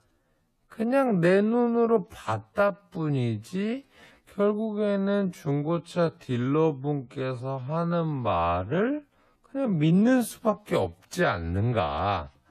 그냥 내 눈으로 봤다 뿐이지, 결국에는 중고차 딜러분께서 하는 말을 믿는 수밖에 없지 않는가.